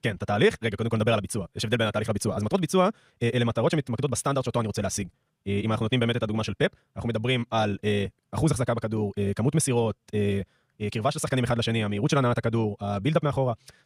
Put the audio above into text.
כן, את התהליך. רגע, קודם כל נדבר על הביצוע. יש הבדל בין התהליך לביצוע. אז מטרות ביצוע, אלה מטרות שמתמקדות בסטנדרט שאותו אני רוצה להשיג. אם אנחנו נותנים באמת את הדוגמה של PEP, אנחנו מדברים על אחוז החזקה בכדור, כמות מסירות, קרבה של שחקנים אחד לשני, המהירות של הנהלת הכדור, הבילדאפ מאחורה.